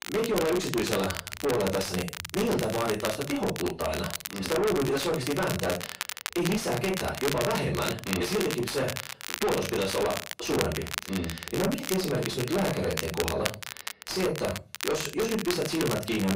mekin olla yksityisellä puolella tässä, niin meiltä vaadittaa sitä tehokkuutta aina. Mm. Ja sitä ruuvia pitäisi oikeasti vääntää, että ei lisää ketään, jopa vähemmän, mm. ja siltikin se tuotos pitäisi olla suurempi. Mm. Niin mä mietin esimerkiksi nyt lääkäreiden kohdalla. Se, että jos, jos nyt pistät silmät kiinni ja